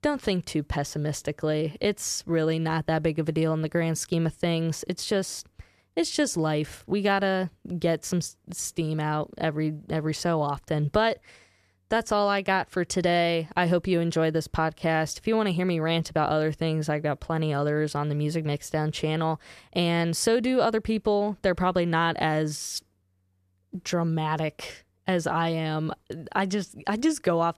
don't think too pessimistically. It's really not that big of a deal in the grand scheme of things. It's just, it's just life. We gotta get some steam out every every so often. But that's all I got for today. I hope you enjoy this podcast. If you want to hear me rant about other things, I've got plenty others on the Music Mixdown channel, and so do other people. They're probably not as dramatic as I am. I just I just go off